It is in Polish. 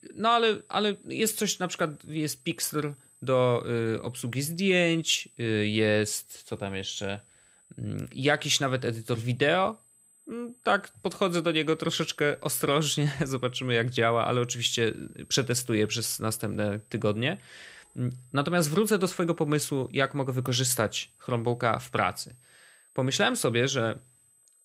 no ale, ale jest coś na przykład jest Pixel do y, obsługi zdjęć, y, jest co tam jeszcze y, jakiś nawet edytor wideo. Y, tak podchodzę do niego troszeczkę ostrożnie, zobaczymy jak działa, ale oczywiście przetestuję przez następne tygodnie. Y, natomiast wrócę do swojego pomysłu jak mogę wykorzystać Chromebooka w pracy. Pomyślałem sobie, że